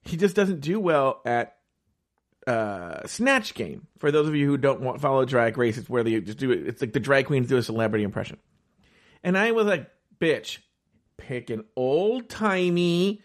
he just doesn't do well at uh snatch game. For those of you who don't want, follow Drag races, it's where they just do it. It's like the drag queens do a celebrity impression, and I was like. Bitch, pick an old timey.